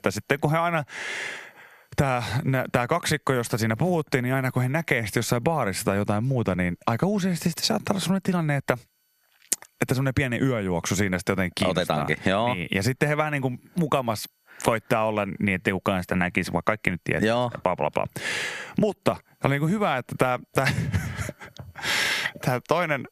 sitten kun he aina tämä, tämä kaksikko, josta siinä puhuttiin, niin aina kun he näkee jossain baarissa tai jotain muuta, niin aika useasti sitten saattaa olla sellainen tilanne, että, että sellainen pieni yöjuoksu siinä sitten jotenkin. Kiinnostaa. Otetaankin, joo. Niin, ja sitten he vähän niin kuin mukamas koittaa olla niin, että kukaan sitä näkisi, vaikka kaikki nyt joo. Sitä, paa, paa, paa. Mutta Tämä oli niin kuin hyvä, että tämä, tämä, tämä, toinen,